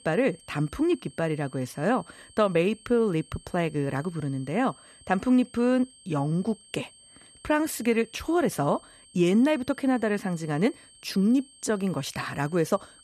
단풍잎 깃발이라고 해서요. 더 메이플 리프 플래그라고 부르는데요. 단풍잎은 영국계, 프랑스계를 초월해서 옛날부터 캐나다를 상징하는 중립적인 것이다 라고 해서